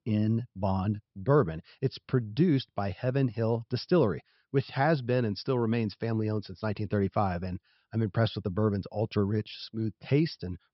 in Bond bourbon. It's produced by Heaven Hill Distillery, which has been and still remains family owned since 1935. And I'm impressed with the bourbon's ultra rich, smooth taste. And